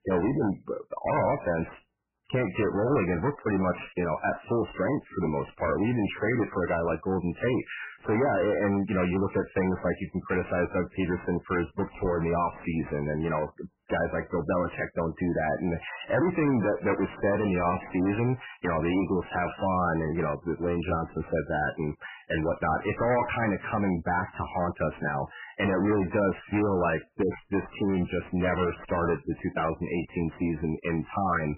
you know we've been our offense can't get rolling, and we're pretty much you know at full strength for the most part. We even traded for a guy like Golden Tate, so yeah. And you know, you look at things like you can criticize Doug Peterson for his book tour in the off season, and you know, guys like Bill Belichick don't do that. And everything that, that was said in the off season, you know, the Eagles have fun, and you know, Lane Johnson said that and and whatnot. It's all kind of coming back to haunt us now, and it really does feel like this this team just never started the 2018 season in time